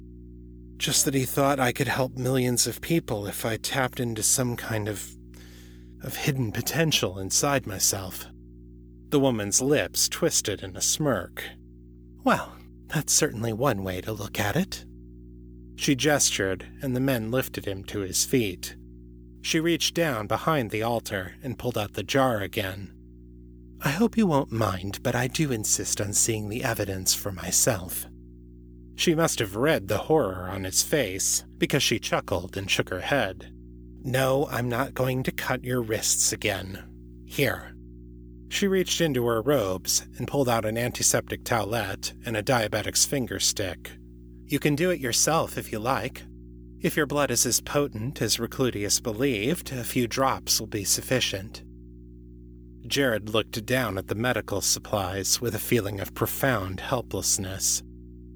Just that he thought I could help millions of people if I tapped into some kind of... of hidden potential inside myself. The woman's lips twisted in a smirk. Well, that's certainly one way to look at it. She gestured, and the men lifted him to his feet. She reached down behind the altar and pulled out the jar again. I hope you won't mind, but I do insist on seeing the evidence for myself. She must have read the horror on his face because she chuckled and shook her head. No, I'm not going to cut your wrists again. Here. She reached into her robes and pulled out an antiseptic towelette and a diabetic's finger stick. You can do it yourself if you like. If your blood is as potent as Reclutius believed, a few drops will be sufficient. Jared looked down at the medical supplies with a feeling of profound helplessness.